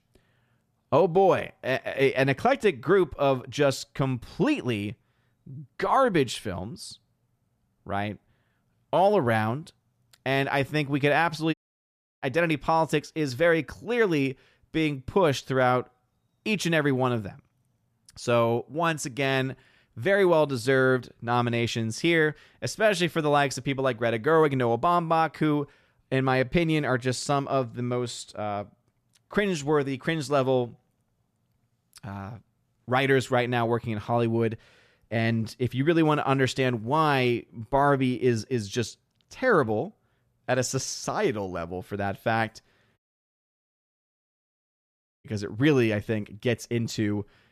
Oh boy, a- a- an eclectic group of just completely garbage films, right? All around, and I think we could absolutely identity politics is very clearly being pushed throughout each and every one of them. So, once again, very well-deserved nominations here, especially for the likes of people like Greta Gerwig and Noah Baumbach, who in my opinion, are just some of the most uh, cringeworthy, cringe-level uh, writers right now working in Hollywood. And if you really want to understand why Barbie is is just terrible at a societal level for that fact, because it really, I think, gets into